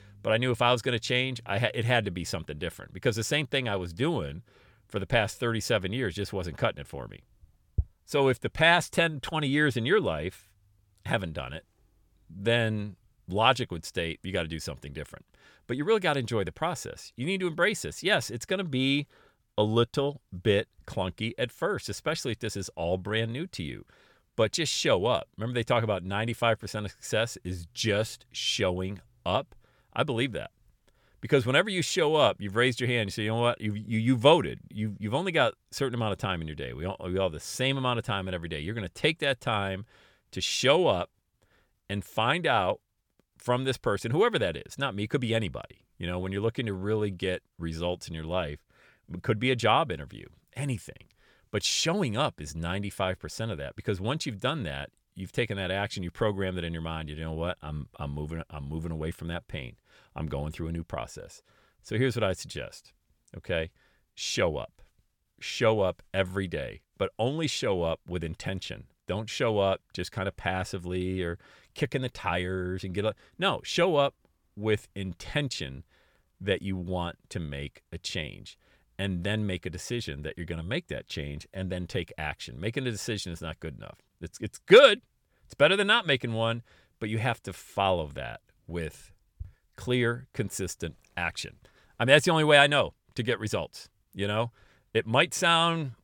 But I knew if I was going to change, I ha- it had to be something different because the same thing I was doing for the past 37 years just wasn't cutting it for me. So if the past 10, 20 years in your life haven't done it, then logic would state you got to do something different. But you really got to enjoy the process. You need to embrace this. Yes, it's going to be a little bit clunky at first especially if this is all brand new to you but just show up remember they talk about 95% of success is just showing up i believe that because whenever you show up you've raised your hand you say you know what you've, you you voted you've, you've only got a certain amount of time in your day we all, we all have the same amount of time in every day you're going to take that time to show up and find out from this person whoever that is not me it could be anybody you know when you're looking to really get results in your life it could be a job interview, anything. But showing up is 95% of that because once you've done that, you've taken that action, you programmed it in your mind. you know what? I I'm, I'm, moving, I'm moving away from that pain. I'm going through a new process. So here's what I suggest, okay? Show up. Show up every day, but only show up with intention. Don't show up just kind of passively or kicking the tires and get. up. No, show up with intention that you want to make a change and then make a decision that you're going to make that change and then take action making a decision is not good enough it's, it's good it's better than not making one but you have to follow that with clear consistent action i mean that's the only way i know to get results you know it might sound a